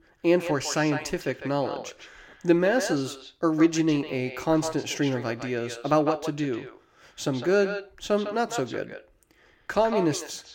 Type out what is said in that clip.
and for scientific knowledge. The masses originate a constant stream of ideas about what to do, some good, some not so good. Communists